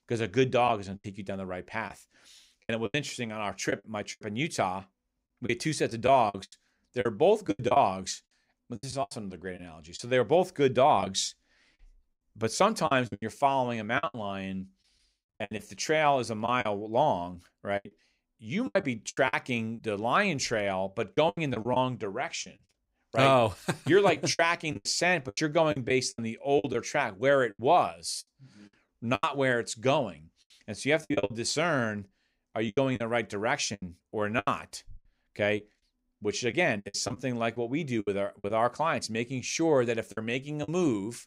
because a good dog is going to take you down the right path. And it was interesting on our trip, my trip in Utah, we had two sets of dogs. They're both good dogs. But this is also another great analogy. So they're both good dogs. But sometimes when you're following a mountain lion and if the trail is a mile long, right, you might be tracking the lion trail, but going in the wrong direction. Right. Oh. you're like tracking the scent, but you're going based on the older track, where it was, mm-hmm. not where it's going. And so you have to be able to discern are you going in the right direction or not? Okay. Which again is something like what we do with our with our clients, making sure that if they're making a move